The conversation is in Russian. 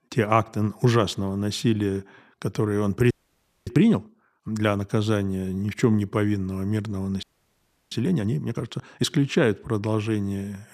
те акты ужасного насилия, которые он предпринял для наказания ни в чем не повинного мирного населения, они, мне кажется, исключают продолжение